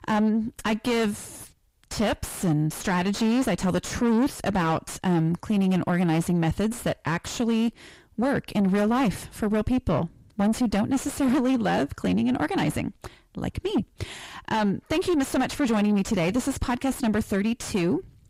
I give tips and strategies. I tell the truth about um, cleaning and organizing methods that actually work in real life for real people, ones who don't necessarily love cleaning and organizing, like me. Um, thank you so much for joining me today this is podcast number 32